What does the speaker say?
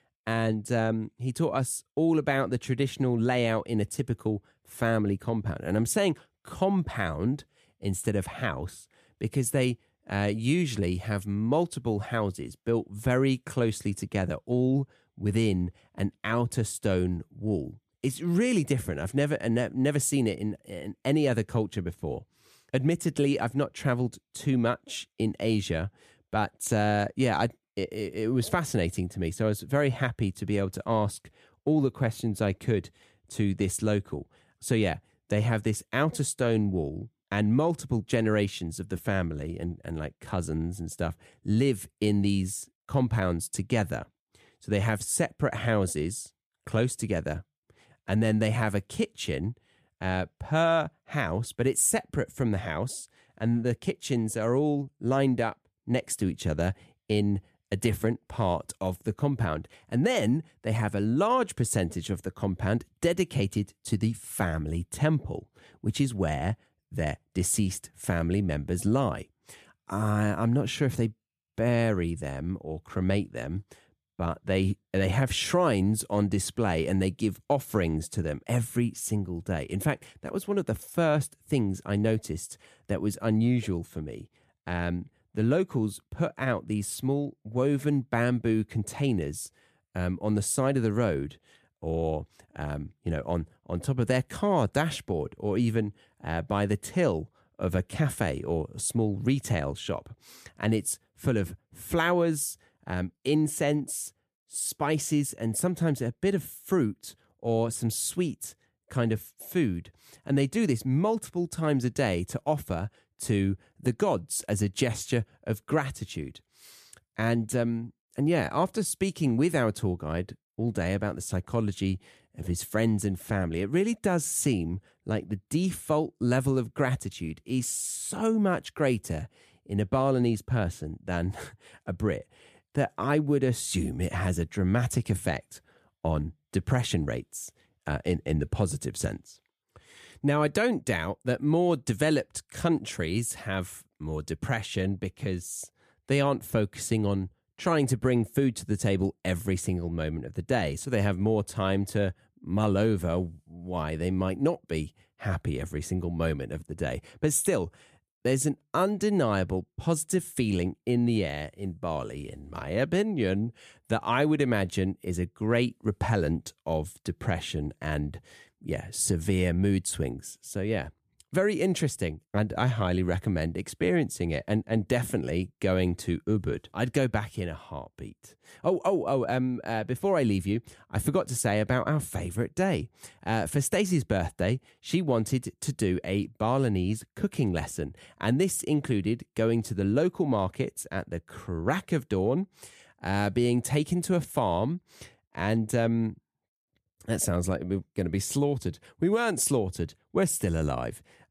And um, he taught us all about the traditional layout in a typical family compound. And I'm saying compound instead of house because they uh, usually have multiple houses built very closely together, all within an outer stone wall. It's really different. I've never, uh, ne- never seen it in, in any other culture before. Admittedly, I've not traveled too much in Asia, but uh, yeah, i it, it was fascinating to me. So I was very happy to be able to ask all the questions I could to this local. So, yeah, they have this outer stone wall, and multiple generations of the family and, and like cousins and stuff live in these compounds together. So they have separate houses close together, and then they have a kitchen uh, per house, but it's separate from the house. And the kitchens are all lined up next to each other in. A different part of the compound, and then they have a large percentage of the compound dedicated to the family temple, which is where their deceased family members lie i 'm not sure if they bury them or cremate them, but they they have shrines on display, and they give offerings to them every single day. In fact, that was one of the first things I noticed that was unusual for me. Um, the locals put out these small woven bamboo containers um, on the side of the road or, um, you know, on, on top of their car dashboard or even uh, by the till of a cafe or a small retail shop. And it's full of flowers, um, incense, spices, and sometimes a bit of fruit or some sweet kind of food. And they do this multiple times a day to offer... To the gods as a gesture of gratitude, and um, and yeah, after speaking with our tour guide all day about the psychology of his friends and family, it really does seem like the default level of gratitude is so much greater in a Balinese person than a Brit that I would assume it has a dramatic effect on depression rates uh, in in the positive sense. Now, I don't doubt that more developed countries have more depression because they aren't focusing on trying to bring food to the table every single moment of the day. So they have more time to mull over why they might not be happy every single moment of the day. But still, there's an undeniable positive feeling in the air in Bali in my opinion that I would imagine is a great repellent of depression and yeah severe mood swings so yeah very interesting, and I highly recommend experiencing it, and, and definitely going to Ubud. I'd go back in a heartbeat. Oh oh oh! Um, uh, before I leave you, I forgot to say about our favourite day. Uh, for Stacey's birthday, she wanted to do a Balinese cooking lesson, and this included going to the local markets at the crack of dawn, uh, being taken to a farm, and um. That sounds like we're going to be slaughtered. We weren't slaughtered. We're still alive.